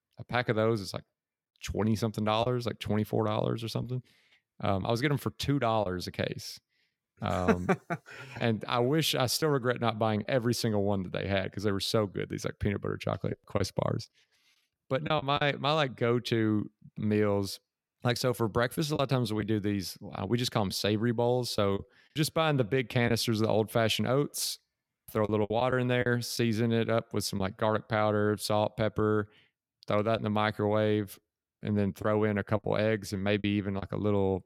a pack of those is like, 20 something dollars, like $24 or something. Um, I was getting them for $2 a case. Um, and I wish I still regret not buying every single one that they had because they were so good, these like peanut butter chocolate Quest bars. But no, my my like go to meals, like so for breakfast, a lot of times we do these, we just call them savory bowls. So just buying the big canisters of the old fashioned oats, throw a little water in there, season it up with some like garlic powder, salt, pepper, throw that in the microwave and then throw in a couple eggs and maybe even like a little